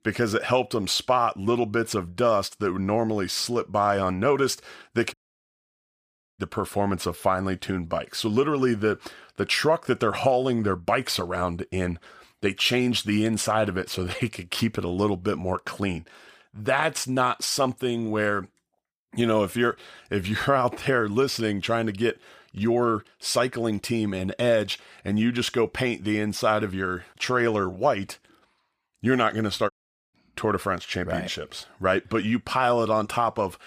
because it helped them spot little bits of dust that would normally slip by unnoticed that could degrade the performance of finely tuned bikes. So literally the the truck that they're hauling their bikes around in they changed the inside of it so they could keep it a little bit more clean that's not something where you know if you're if you're out there listening trying to get your cycling team an edge and you just go paint the inside of your trailer white you're not going to start tour de france championships right. right but you pile it on top of